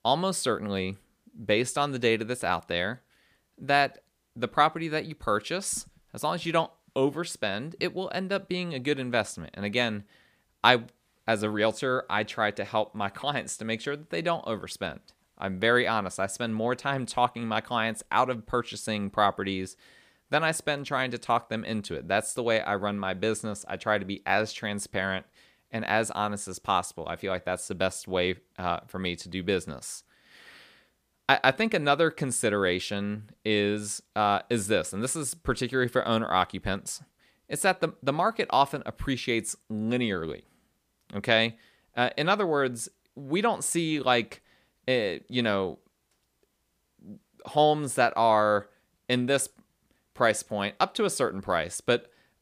almost certainly based on the data that's out there that the property that you purchase as long as you don't overspend it will end up being a good investment and again i as a realtor, I try to help my clients to make sure that they don't overspend. I'm very honest. I spend more time talking my clients out of purchasing properties than I spend trying to talk them into it. That's the way I run my business. I try to be as transparent and as honest as possible. I feel like that's the best way uh, for me to do business. I, I think another consideration is, uh, is this, and this is particularly for owner occupants, it's that the-, the market often appreciates linearly. Okay. Uh, in other words, we don't see like, uh, you know, homes that are in this price point up to a certain price, but